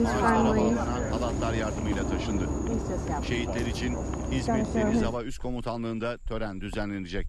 ağaçlara bağlanan halatlar yardımıyla taşındı. Şehitler için İzmit Deniz Hava Üst Komutanlığı'nda tören düzenlenecek.